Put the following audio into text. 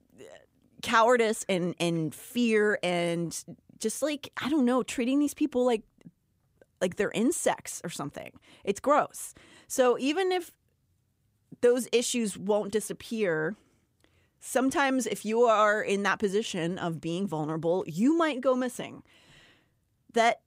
cowardice and and fear, and just like I don't know, treating these people like like they're insects or something. It's gross. So even if those issues won't disappear. Sometimes, if you are in that position of being vulnerable, you might go missing. That